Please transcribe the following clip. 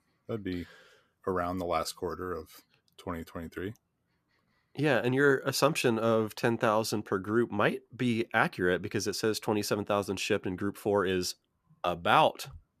that'd be around the last quarter of 2023. Yeah. And your assumption of 10,000 per group might be accurate because it says 27,000 shipped and group four is about